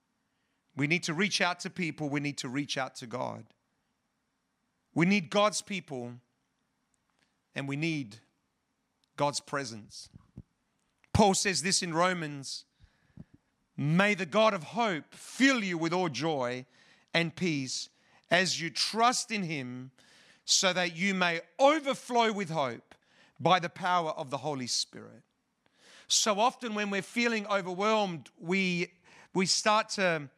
We need to reach out to people, we need to reach out to God. We need God's people, and we need God's presence. Paul says this in Romans, may the God of hope fill you with all joy and peace as you trust in him, so that you may overflow with hope by the power of the Holy Spirit. So often when we're feeling overwhelmed, we we start to